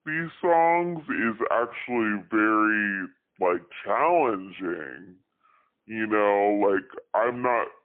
these songs is actually very like challenging. You know, like I'm not